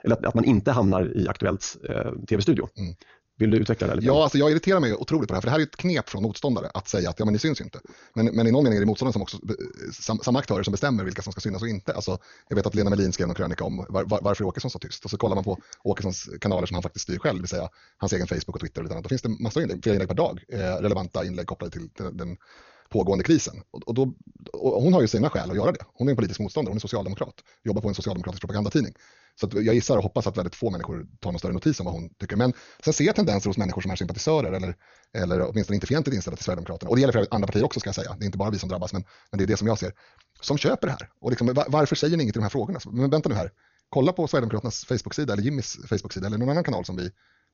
eller att, att man inte hamnar i aktuellt eh, tv-studio. Mm. Vill du utveckla det här lite? Ja, alltså jag irriterar mig otroligt på det här. För det här är ett knep från motståndare att säga att ja, ni syns ju inte. Men, men i någon mening är det motståndaren som också, be, sam, samma aktörer som bestämmer vilka som ska synas och inte. Alltså, jag vet att Lena Melin skrev någon krönika om var, var, varför är Åkesson så tyst. Och så kollar man på Åkessons kanaler som han faktiskt styr själv, det vill säga hans egen Facebook och Twitter och lite annat. Då finns det massor av inlägg, flera inlägg per dag, eh, relevanta inlägg kopplade till den, den pågående krisen. Och, och, då, och hon har ju sina skäl att göra det. Hon är en politisk motståndare, hon är socialdemokrat. Jobbar på en socialdemokratisk propagandatidning. Så att jag gissar och hoppas att väldigt få människor tar någon större notis om vad hon tycker. Men sen ser jag tendenser hos människor som är sympatisörer eller, eller åtminstone inte fientligt inställda till Sverigedemokraterna. Och det gäller för övrigt andra partier också ska jag säga. Det är inte bara vi som drabbas men, men det är det som jag ser. Som köper det här. Och liksom, varför säger ni inget i de här frågorna? Men Vänta nu här kolla på Sverigedemokraternas Facebook-sida eller facebook Facebook-sida eller någon annan kanal som vi,